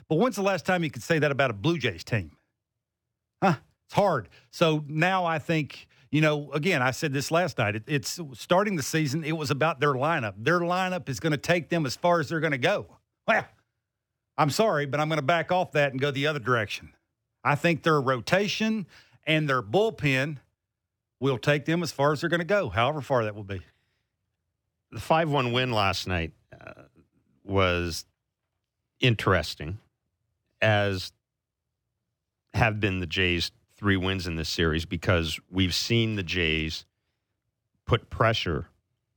but when's the last time you could say that about a Blue Jays team? Huh? It's hard. So now I think, you know, again, I said this last night. It's starting the season, it was about their lineup. Their lineup is going to take them as far as they're going to go. Well, I'm sorry, but I'm going to back off that and go the other direction. I think their rotation, and their bullpen will take them as far as they're going to go, however far that will be. The 5 1 win last night uh, was interesting, as have been the Jays' three wins in this series, because we've seen the Jays put pressure